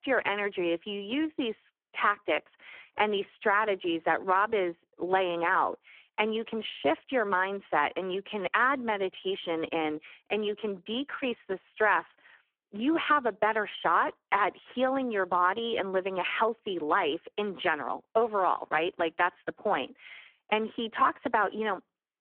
your energy if you use these tactics and these strategies that rob is laying out and you can shift your mindset and you can add meditation in and you can decrease the stress you have a better shot at healing your body and living a healthy life in general overall, right? Like that's the point. And he talks about, you know,